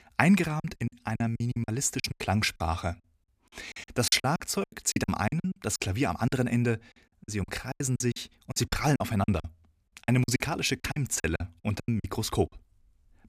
eingerahmt in einer minimalistischen Klangsprache. Das Schlagzeug zieht am einen, das Klavier am anderen Ende, Sie umkreisen sich und sie prallen aufeinander. Eine musikalische Keimzelle unterm Mikroskop.